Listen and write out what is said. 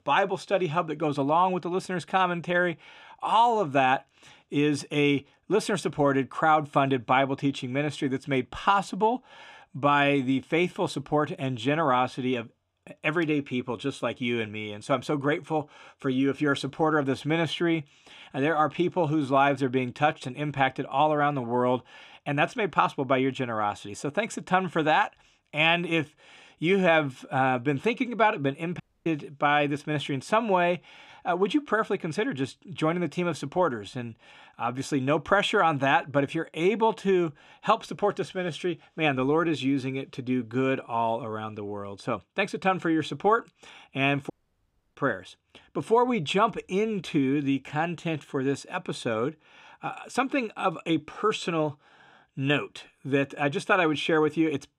bible study hub that goes along with the listeners commentary all of that is a listener-supported, crowd-funded Bible teaching ministry that's made possible by the faithful support and generosity of everyday people just like you and me. And so, I'm so grateful for you. If you're a supporter of this ministry, and there are people whose lives are being touched and impacted all around the world, and that's made possible by your generosity. So, thanks a ton for that. And if you have uh, been thinking about it, been impacted by this ministry in some way. Uh, would you prayerfully consider just joining the team of supporters? And obviously, no pressure on that. But if you're able to help support this ministry, man, the Lord is using it to do good all around the world. So thanks a ton for your support and for prayers. Before we jump into the content for this episode, uh, something of a personal Note that I just thought I would share with you. It's,